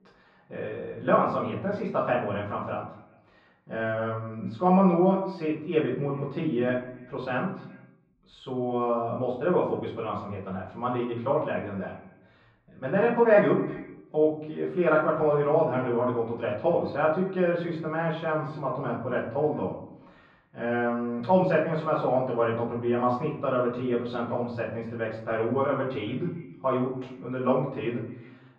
eh, lönsamheten de sista 5 åren framförallt. allt. Ehm, ska man nå sitt ebit-mål på 10 så måste det vara fokus på lönsamheten här, för man ligger klart lägre än det. Men den är på väg upp och flera kvartal i rad här nu har det gått åt rätt håll, så jag tycker systemet känns som att de är på rätt håll då. Ehm, omsättningen som jag sa har inte varit något problem. Man snittar över 10 procent omsättningstillväxt per år över tid. Har gjort under lång tid.